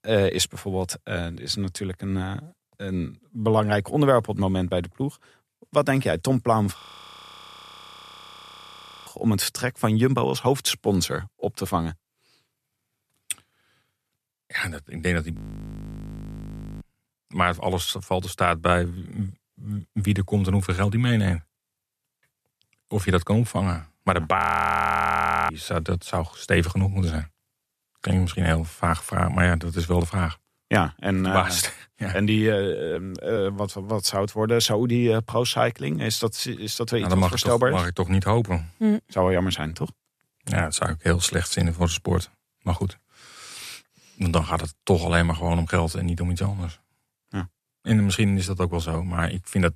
is bijvoorbeeld, uh, is natuurlijk een uh, een belangrijk onderwerp op het moment bij de ploeg. Wat denk jij, Tom Plaum vraagt: ploeg om het vertrek van Jumbo als hoofdsponsor op te vangen? Ja, dat, ik denk dat die Maar alles valt te staat bij wie er komt en hoeveel geld die meeneemt. Of je dat kan opvangen. Maar de basis zou, dat zou stevig genoeg moeten zijn. Kan misschien een heel vaag vraag, maar ja, dat is wel de vraag. Ja, en. Basis, uh, ja. En die, uh, uh, wat, wat zou het worden? Zou die pro-cycling? Is, is dat weer iets nou, Dat mag, mag ik toch niet hopen. Mm. Zou wel jammer zijn, toch? Ja, dat zou ik heel slecht zinnen voor de sport. Maar goed, Want dan gaat het toch alleen maar gewoon om geld en niet om iets anders. En misschien is dat ook wel zo, maar ik vind, dat,